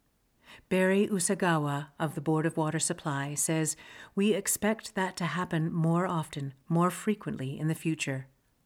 Barry Usagawa of the Board of Water Supply says, We expect that to happen more often, more frequently in the future,